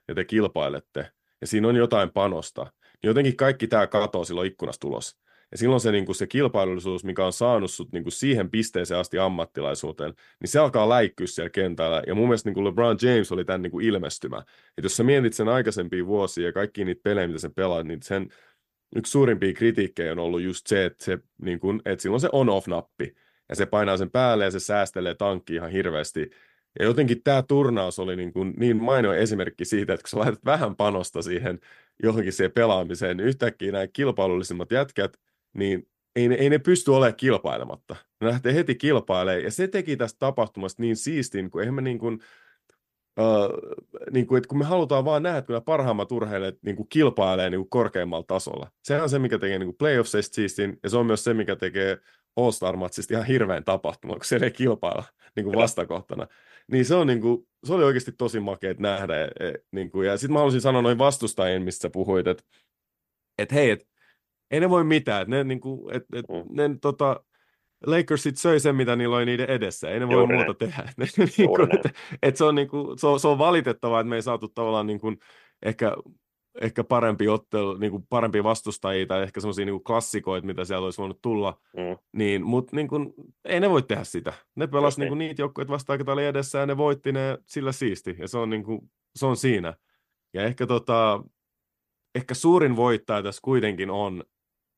ja te kilpailette, ja siinä on jotain panosta, niin jotenkin kaikki tämä katoo silloin ikkunasta tulos ja silloin se, niin kuin se kilpailullisuus, mikä on saanut sut niin kuin siihen pisteeseen asti ammattilaisuuteen, niin se alkaa läikkyä siellä kentällä, ja mun mielestä niin kuin LeBron James oli tämän niin ilmestymä, että jos sä mietit sen aikaisempia vuosia ja kaikkiin niitä pelejä, mitä sen pelaat, niin sen yksi suurimpia kritiikkejä on ollut just se, että, se, niin kuin, että silloin se on off-nappi, ja se painaa sen päälle, ja se säästelee tankki ihan hirveästi, ja jotenkin tämä turnaus oli niin, niin mainio esimerkki siitä, että kun sä laitat vähän panosta siihen johonkin siihen pelaamiseen, niin yhtäkkiä nämä kilpailullisimmat jätkät niin ei ne, ei ne, pysty olemaan kilpailematta. Ne lähtee heti kilpailemaan, ja se teki tästä tapahtumasta niin siistin, kun, me, niin kuin, äh, niin kuin, että kun me halutaan vaan nähdä, että parhaimmat urheilijat niin kilpailevat niin korkeammalla tasolla. Se on se, mikä tekee niin kuin playoffsista siistin, ja se on myös se, mikä tekee All Star Matsista ihan hirveän tapahtuma, kun se ei kilpailla niin kuin vastakohtana. Niin se, on, niin kuin, se oli oikeasti tosi makea että nähdä. niin kuin, ja sitten mä haluaisin sanoa noin vastustajien, mistä sä puhuit, että et hei, et ei ne voi mitään. Ne, niinku mm. ne, tota, Lakers sit söi sen, mitä niillä oli niiden edessä. Ei ne Joo voi ne. muuta tehdä. Ne, niin kuin, et, ne. Et, et se on, niin se on, se on valitettavaa, että me ei saatu tavallaan niin kuin, ehkä ehkä parempi, ottelu, niin parempi vastustajia tai ehkä semmoisia niin klassikoita, mitä siellä olisi voinut tulla, mm. niin, mutta niin ei ne voi tehdä sitä. Ne pelasi okay. niin niitä joukkoja että jotka oli edessä, ja ne voitti ne ja sillä siisti, ja se on, niin kuin, se on siinä. Ja ehkä, tota, ehkä suurin voittaja tässä kuitenkin on,